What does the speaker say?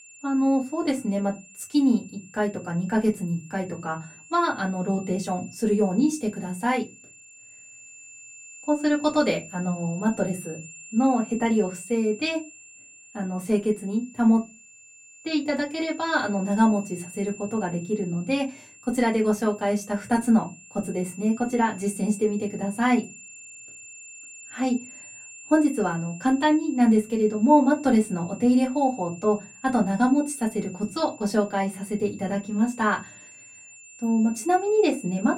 あのそうですね。まあ、月に1回とか2ヶ月に1回とかはあのローテーションするようにしてください。こうすることで、あのマットレスのへたりを防いで、あの清潔に。保ってていただければあの長持ちさせることができるので、こちらでご紹介した2つのコツですね。こちら実践してみてください。はい、本日はあの簡単になんですけれども、マットレスのお手入れ方法とあと長持ちさせるコツをご紹介させていただきました。とまあ、ちなみにですね。マ